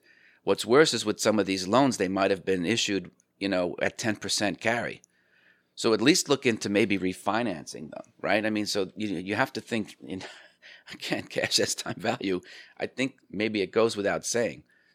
What's worse is with some of these loans, they might have been issued, you know, at ten percent carry. So at least look into maybe refinancing them. Right? I mean, so you you have to think. You know, Again, cash has time value. I think maybe it goes without saying.